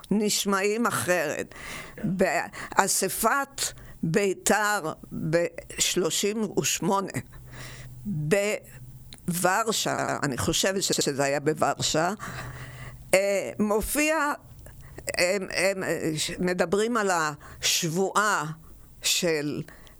נשמעים אחרת. באספת בית"ר ב-38, ב... 38, ב- ורשה, אני חושבת שזה היה בוורשה, מופיע, הם, הם, מדברים על השבועה של